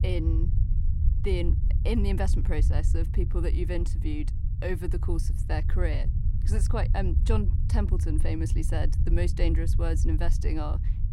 in the in the investment process of people that you've interviewed over the course of their career because it's quite um, john templeton famously said the most dangerous words in investing are